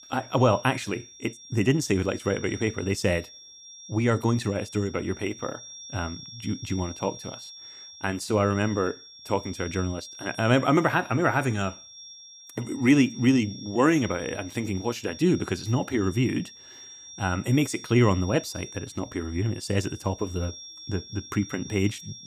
I, well, actually, it, they didn't say we'd like to write about your paper. They said we are going to write a story about your paper. Um, do, you, do you want to talk to us? And so I remember talking to a journalist, and I, I remember I remember, ha- I remember having a really really worrying about it. and thinking, what should I do? Because it's not peer reviewed. Um, it makes it clear on the website that it's not peer reviewed. I mean, It says at the top of the the, the preprint page